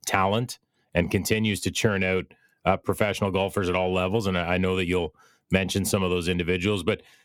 talent and continues to churn out uh, professional golfers at all levels. And I know that you'll mention some of those individuals. But